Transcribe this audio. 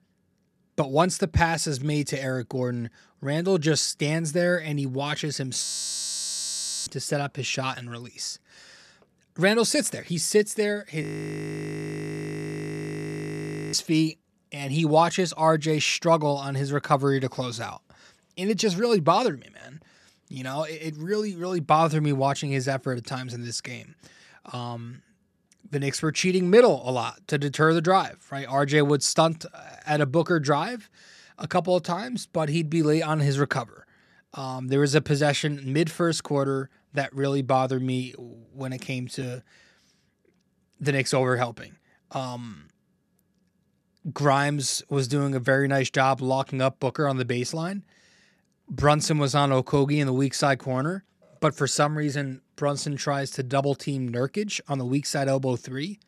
but once the pass is made to Eric Gordon, Randall just stands there and he watches him slowly time to set up his shot and release. Randall sits there. He sits there. His his feet. And he watches RJ struggle on his recovery to close out. And it just really bothered me, man. You know, it really, really bothered me watching his effort at times in this game. Um,. The Knicks were cheating middle a lot to deter the drive, right? RJ would stunt at a Booker drive a couple of times, but he'd be late on his recover. Um, there was a possession mid first quarter that really bothered me when it came to the Knicks overhelping. helping. Um, Grimes was doing a very nice job locking up Booker on the baseline. Brunson was on Okogi in the weak side corner, but for some reason, Brunson tries to double team Nurkic on the weak side elbow three.